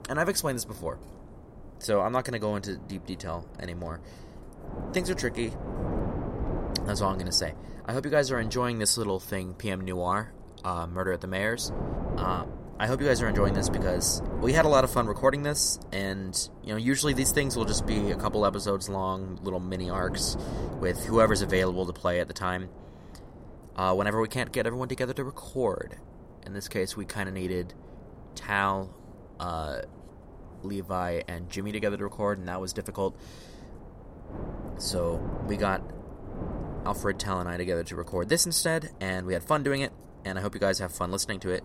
and I've explained this before. So I'm not going to go into deep detail anymore. Things are tricky that's all I'm going to say. I hope you guys are enjoying this little thing PM Noir, uh Murder at the Mayors. Uh I hope you guys are enjoying this because we had a lot of fun recording this. And you know, usually these things will just be a couple episodes long, little mini arcs with whoever's available to play at the time. Uh, whenever we can't get everyone together to record, in this case, we kind of needed Tal, uh, Levi, and Jimmy together to record, and that was difficult. So we got Alfred, Tal, and I together to record this instead, and we had fun doing it. And I hope you guys have fun listening to it.